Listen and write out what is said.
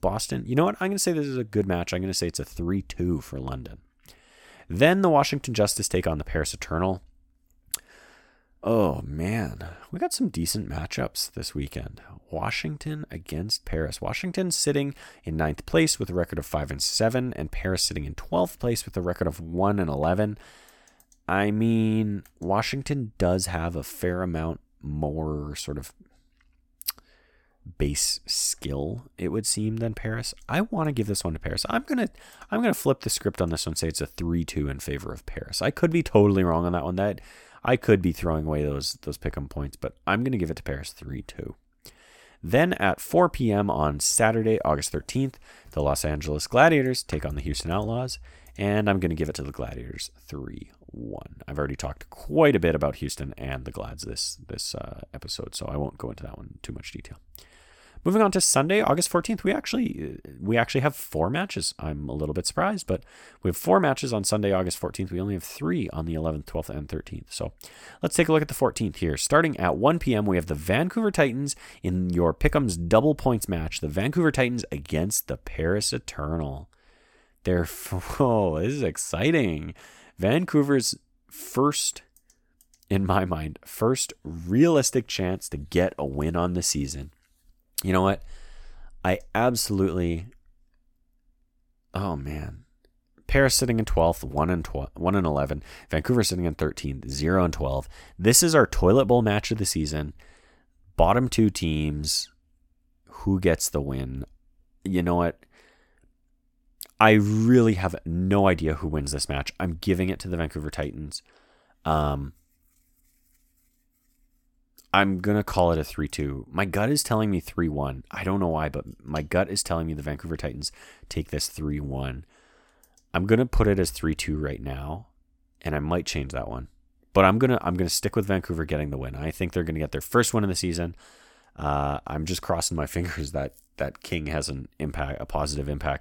Boston, you know what? I'm gonna say this is a good match. I'm gonna say it's a 3 2 for London. Then the Washington Justice take on the Paris Eternal. Oh man, we got some decent matchups this weekend. Washington against Paris. Washington sitting in ninth place with a record of five and seven, and Paris sitting in twelfth place with a record of one and eleven. I mean, Washington does have a fair amount more sort of base skill, it would seem, than Paris. I want to give this one to Paris. I'm gonna, I'm gonna flip the script on this one. Say it's a three-two in favor of Paris. I could be totally wrong on that one. That. I could be throwing away those, those pick-em points, but I'm going to give it to Paris 3-2. Then at 4 p.m. on Saturday, August 13th, the Los Angeles Gladiators take on the Houston Outlaws, and I'm going to give it to the Gladiators 3-1. I've already talked quite a bit about Houston and the Glads this this uh, episode, so I won't go into that one in too much detail. Moving on to Sunday, August fourteenth, we actually we actually have four matches. I'm a little bit surprised, but we have four matches on Sunday, August fourteenth. We only have three on the eleventh, twelfth, and thirteenth. So let's take a look at the fourteenth here. Starting at one p.m., we have the Vancouver Titans in your Pickums double points match. The Vancouver Titans against the Paris Eternal. Oh, this is exciting! Vancouver's first, in my mind, first realistic chance to get a win on the season. You know what? I absolutely. Oh, man. Paris sitting in 12th, 1 and, 12, 1 and 11. Vancouver sitting in 13th, 0 and 12. This is our Toilet Bowl match of the season. Bottom two teams. Who gets the win? You know what? I really have no idea who wins this match. I'm giving it to the Vancouver Titans. Um, I'm going to call it a three, two. My gut is telling me three, one. I don't know why, but my gut is telling me the Vancouver Titans take this three, one. I'm going to put it as three, two right now. And I might change that one, but I'm going to, I'm going to stick with Vancouver getting the win. I think they're going to get their first one in the season. Uh, I'm just crossing my fingers that that King has an impact, a positive